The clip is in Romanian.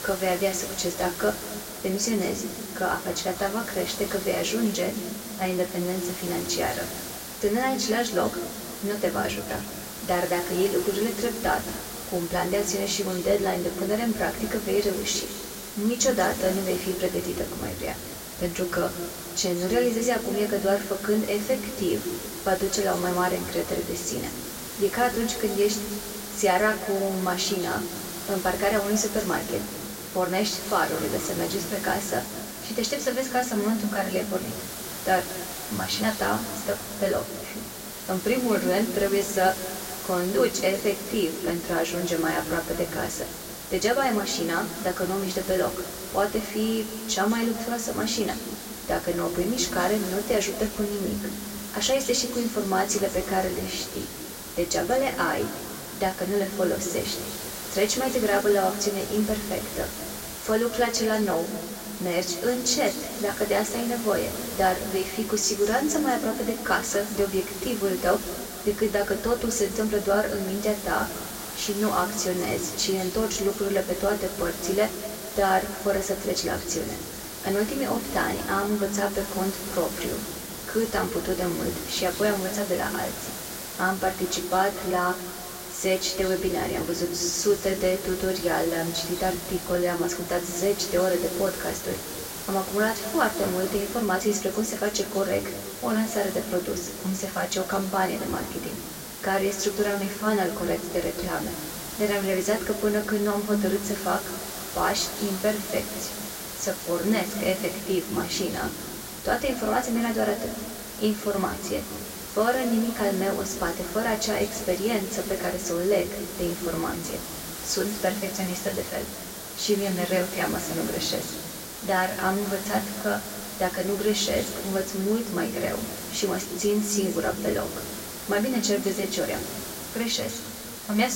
Că vei avea succes dacă demisionezi, că afacerea ta va crește, că vei ajunge la independență financiară. Stând în același loc, nu te va ajuta, dar dacă iei lucrurile treptat, cu un plan de acțiune și un deadline de punere în practică, vei reuși. Niciodată nu vei fi pregătită cum ai vrea, pentru că ce nu realizezi acum e că doar făcând efectiv va duce la o mai mare încredere de sine. E ca atunci când ești seara cu o mașină în parcarea unui supermarket pornești farurile, să mergi spre casă și te aștepți să vezi casa în momentul în care le-ai pornit. Dar mașina ta stă pe loc. în primul rând, trebuie să conduci efectiv pentru a ajunge mai aproape de casă. Degeaba e mașina dacă nu o miști de pe loc. Poate fi cea mai luxoasă mașină. Dacă nu o pui în mișcare, nu te ajută cu nimic. Așa este și cu informațiile pe care le știi. Degeaba le ai dacă nu le folosești. Treci mai degrabă la o acțiune imperfectă Fă lucr la nou, mergi încet dacă de asta ai nevoie, dar vei fi cu siguranță mai aproape de casă, de obiectivul tău, decât dacă totul se întâmplă doar în mintea ta și nu acționezi, ci întorci lucrurile pe toate părțile, dar fără să treci la acțiune. În ultimii opt ani, am învățat pe cont propriu cât am putut de mult și apoi am învățat de la alții. Am participat la zeci de webinari, am văzut sute de tutoriale, am citit articole, am ascultat zeci de ore de podcasturi. Am acumulat foarte multe informații despre cum se face corect o lansare de produs, cum se face o campanie de marketing, care e structura unui funnel corect de reclame. Dar am realizat că până când nu am hotărât să fac pași imperfecți, să pornesc efectiv mașina, toate informația mi era doar atât. Informație fără nimic al meu în spate, fără acea experiență pe care să o leg de informație. Sunt perfecționistă de fel și mi-e mereu teamă să nu greșesc. Dar am învățat că dacă nu greșesc, învăț mult mai greu și mă țin singură pe loc. Mai bine încerc de 10 ori acum. Greșesc. Îmi